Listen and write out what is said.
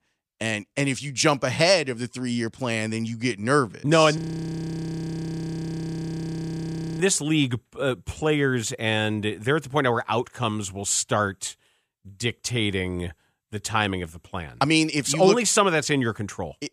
And, and if you jump ahead of the three year plan, then you get nervous. No, in this league, uh, players and they're at the point now where outcomes will start dictating the timing of the plan. I mean, if it's you look, only some of that's in your control.